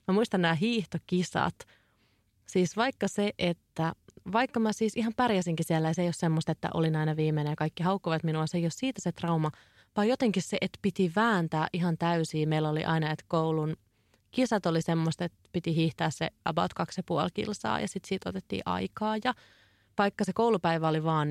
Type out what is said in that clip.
mä muistan nämä hiihtokisat, Siis vaikka se, että vaikka mä siis ihan pärjäsinkin siellä ja se ei ole semmoista, että olin aina viimeinen ja kaikki haukkuvat minua. Se ei ole siitä se trauma, vaan jotenkin se, että piti vääntää ihan täysin. Meillä oli aina, että koulun kisat oli semmoista, että piti hiihtää se about 2,5 ja kilsaa ja sitten siitä otettiin aikaa. Ja vaikka se koulupäivä oli vaan